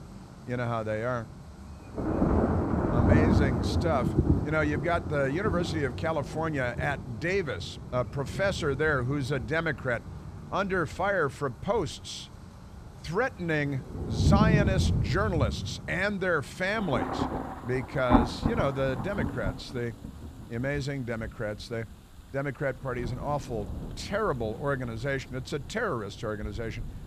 You know how they are. Amazing stuff. You know, you've got the University of California at Davis, a professor there who's a Democrat under fire for posts, threatening Zionist journalists and their families because, you know, the Democrats, the amazing Democrats, they democrat party is an awful terrible organization it's a terrorist organization